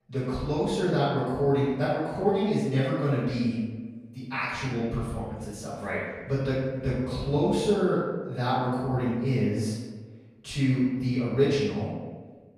the closer that recording that recording is never gonna be the actual performance itself. Right. But the the closer that recording is to the original,